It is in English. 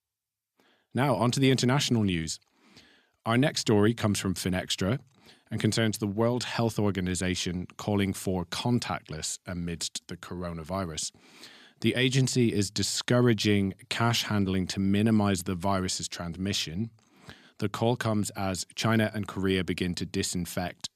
Now, onto to the international news. Our next story comes from FinExtra and concerns the World Health Organization calling for contactless amidst the coronavirus. The agency is discouraging cash handling to minimize the virus's transmission. The call comes as China and Korea begin to disinfect